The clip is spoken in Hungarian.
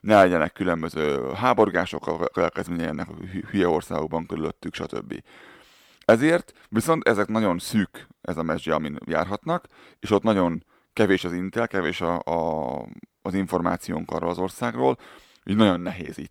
ne legyenek különböző háborgások, a következménye a hülye országokban körülöttük, stb. Ezért viszont ezek nagyon szűk ez a mecgy, amin járhatnak, és ott nagyon kevés az intel, kevés a, a, az információnk arra az országról, hogy nagyon nehéz